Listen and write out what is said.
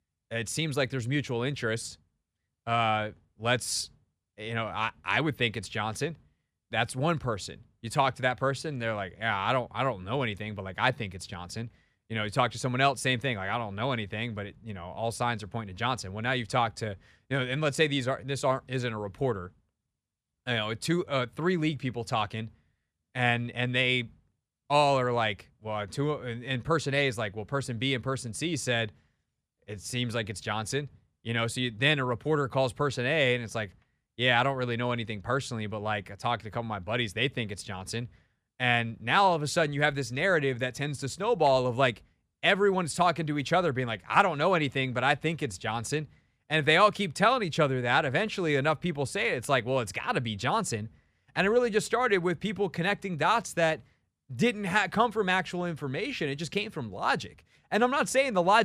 it seems like there's mutual interest uh let's you know I, I would think it's Johnson that's one person you talk to that person they're like yeah I don't I don't know anything but like I think it's Johnson you know you talk to someone else same thing like I don't know anything but it, you know all signs are pointing to Johnson well now you've talked to you know and let's say these are this aren't isn't a reporter you know two uh three league people talking and and they all are like, well, two and person A is like, well, person B and person C said, it seems like it's Johnson, you know. So you, then a reporter calls person A and it's like, yeah, I don't really know anything personally, but like, I talked to a couple of my buddies, they think it's Johnson. And now all of a sudden you have this narrative that tends to snowball of like everyone's talking to each other, being like, I don't know anything, but I think it's Johnson. And if they all keep telling each other that, eventually enough people say it, it's like, well, it's got to be Johnson. And it really just started with people connecting dots that didn't ha- come from actual information it just came from logic and I'm not saying the